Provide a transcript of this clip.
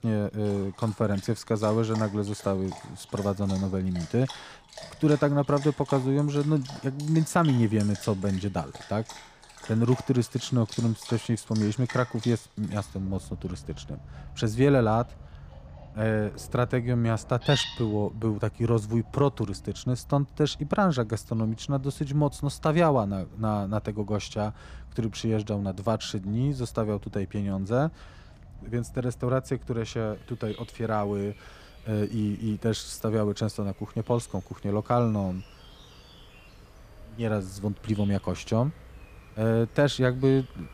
konferencje wskazały, że nagle zostały sprowadzone nowe limity, które tak naprawdę pokazują, że no jakby my sami nie wiemy, co będzie dalej. Tak? Ten ruch turystyczny, o którym wcześniej wspomnieliśmy, Kraków jest miastem mocno turystycznym. Przez wiele lat. Strategią miasta też było, był taki rozwój proturystyczny, stąd też i branża gastronomiczna dosyć mocno stawiała na, na, na tego gościa, który przyjeżdżał na 2-3 dni, zostawiał tutaj pieniądze, więc te restauracje, które się tutaj otwierały i, i też stawiały często na kuchnię polską, kuchnię lokalną, nieraz z wątpliwą jakością, też jakby